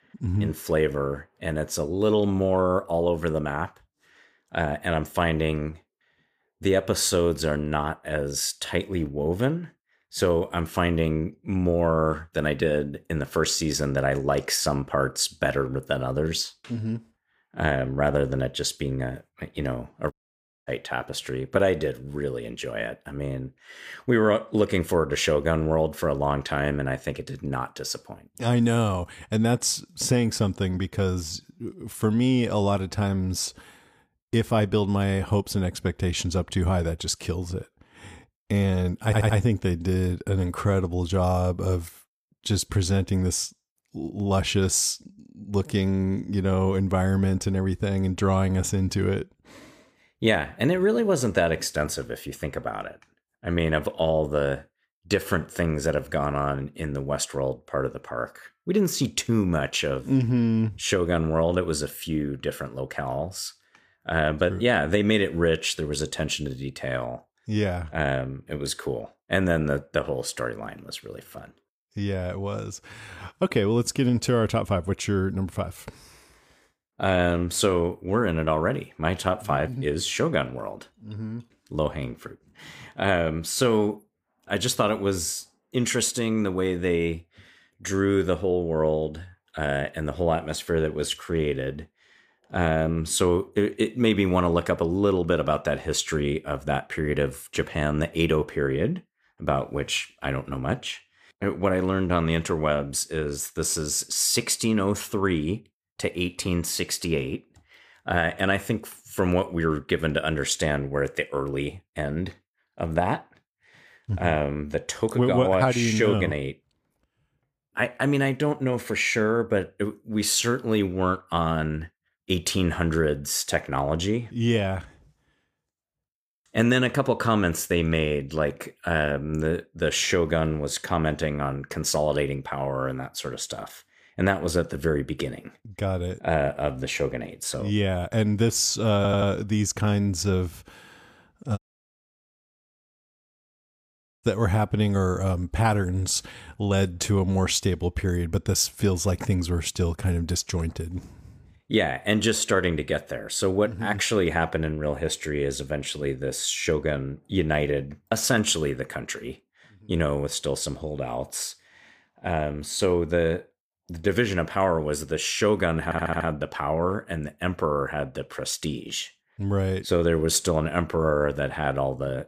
Mm-hmm. In flavor, and it's a little more all over the map. Uh, and I'm finding the episodes are not as tightly woven. So I'm finding more than I did in the first season that I like some parts better than others. Mm hmm. Um, rather than it just being a you know a tight tapestry but i did really enjoy it i mean we were looking forward to shogun world for a long time and i think it did not disappoint i know and that's saying something because for me a lot of times if i build my hopes and expectations up too high that just kills it and i think they did an incredible job of just presenting this Luscious looking, you know, environment and everything, and drawing us into it. Yeah, and it really wasn't that extensive if you think about it. I mean, of all the different things that have gone on in the West World part of the park, we didn't see too much of mm-hmm. Shogun World. It was a few different locales, uh, but sure. yeah, they made it rich. There was attention to detail. Yeah, um, it was cool, and then the the whole storyline was really fun. Yeah, it was okay. Well, let's get into our top five. What's your number five? Um, so we're in it already. My top five mm-hmm. is *Shogun* World, mm-hmm. low hanging fruit. Um, so I just thought it was interesting the way they drew the whole world uh, and the whole atmosphere that was created. Um, so it, it made me want to look up a little bit about that history of that period of Japan, the Edo period, about which I don't know much what i learned on the interwebs is this is 1603 to 1868 uh, and i think from what we were given to understand we're at the early end of that mm-hmm. um the tokugawa what, what, shogunate know? i i mean i don't know for sure but it, we certainly weren't on 1800s technology yeah and then a couple comments they made like um, the, the shogun was commenting on consolidating power and that sort of stuff and that was at the very beginning got it uh, of the shogunate so yeah and this uh, these kinds of uh, that were happening or um, patterns led to a more stable period but this feels like things were still kind of disjointed yeah, and just starting to get there. So, what mm-hmm. actually happened in real history is eventually this shogun united essentially the country, mm-hmm. you know, with still some holdouts. Um, so the the division of power was the shogun had the power and the emperor had the prestige. Right. So there was still an emperor that had all the